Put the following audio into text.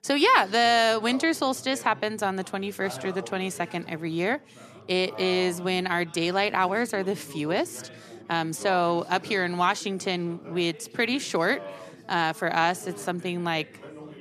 so yeah the winter solstice happens on the 21st or the 22nd every year it is when our daylight hours are the fewest um so up here in Washington we, it's pretty short uh for us it's something like